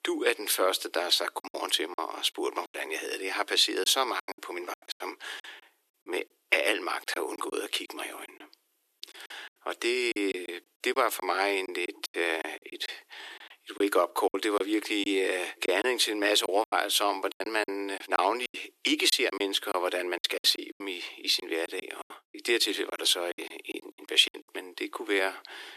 du er den første, der har sagt godmorgen til mig og spurgt mig, hvordan jeg havde det. Jeg har passeret så mange på min vej, som med af al magt har undgået at kigge mig i øjnene. Og det, det var for mig en, et, et, et wake-up call. Det var virkelig gærning til en masse overvejelser om, hvordan man navnligt ikke ser mennesker, og hvordan man skal se dem i, i sin hverdag. Og i det her tilfælde var der så en, en patient, men det kunne være.